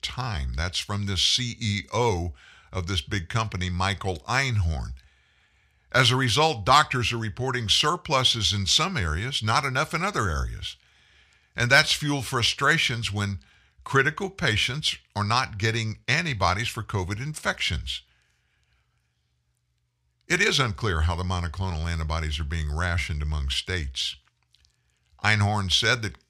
time. That's from the CEO of this big company, Michael Einhorn. As a result, doctors are reporting surpluses in some areas, not enough in other areas. And that's fueled frustrations when critical patients are not getting antibodies for covid infections it is unclear how the monoclonal antibodies are being rationed among states einhorn said that